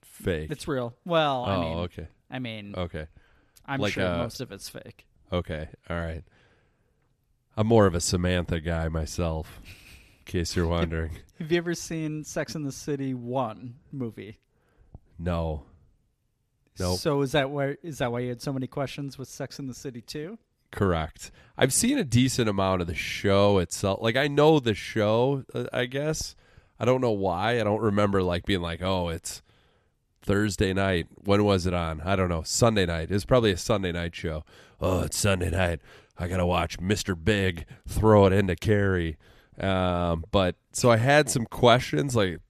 fake? It's real. Well, oh, I mean, okay. I mean, okay. I'm like sure a, most of it's fake. Okay, all right. I'm more of a Samantha guy myself. In case you're wondering, have you ever seen Sex in the City one movie? No. Nope. So is that why is that why you had so many questions with Sex in the City too? Correct. I've seen a decent amount of the show itself. Like I know the show. I guess I don't know why. I don't remember like being like, oh, it's Thursday night. When was it on? I don't know. Sunday night. It's probably a Sunday night show. Oh, it's Sunday night. I gotta watch Mr. Big throw it into Carrie. Um but, so, I had some questions like